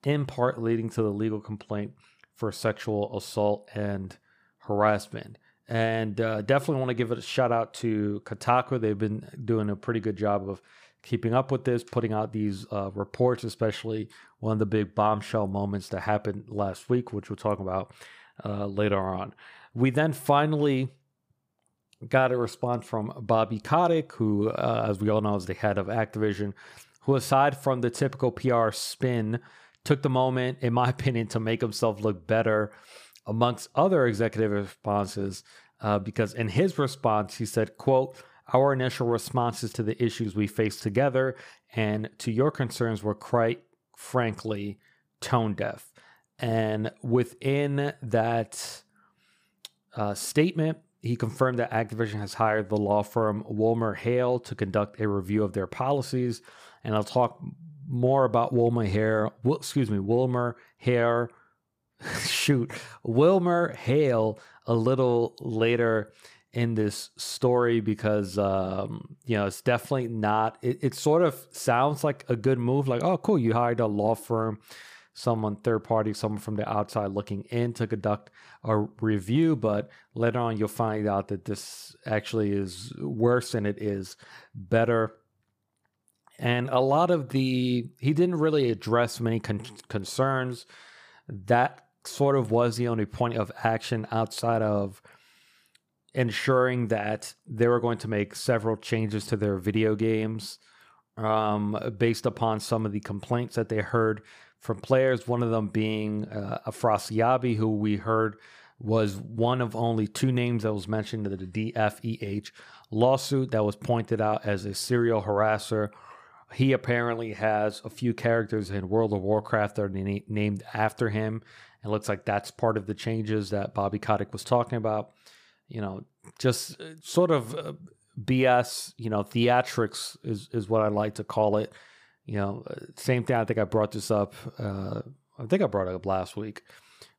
in part leading to the legal complaint for sexual assault and harassment. And uh, definitely want to give a shout out to Kataku. They've been doing a pretty good job of keeping up with this, putting out these uh, reports, especially one of the big bombshell moments that happened last week, which we'll talk about uh, later on. We then finally got a response from Bobby Kotick, who, uh, as we all know, is the head of Activision, who, aside from the typical PR spin, took the moment, in my opinion, to make himself look better amongst other executive responses. Uh, because in his response he said quote our initial responses to the issues we face together and to your concerns were quite frankly tone deaf and within that uh, statement he confirmed that activision has hired the law firm woolmer hale to conduct a review of their policies and i'll talk more about woolmer hale excuse me woolmer hale shoot wilmer hale a little later in this story because um you know it's definitely not it, it sort of sounds like a good move like oh cool you hired a law firm someone third party someone from the outside looking in to conduct a review but later on you'll find out that this actually is worse than it is better and a lot of the he didn't really address many con- concerns that Sort of was the only point of action outside of ensuring that they were going to make several changes to their video games um, based upon some of the complaints that they heard from players. One of them being uh, a Yabi, who we heard was one of only two names that was mentioned in the DFEH lawsuit that was pointed out as a serial harasser. He apparently has a few characters in World of Warcraft that are na- named after him. It looks like that's part of the changes that Bobby Kotick was talking about, you know, just sort of BS, you know, theatrics is is what I like to call it, you know, same thing. I think I brought this up, uh, I think I brought it up last week,